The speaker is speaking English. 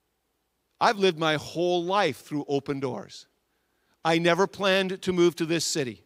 I've lived my whole life through open doors I never planned to move to this city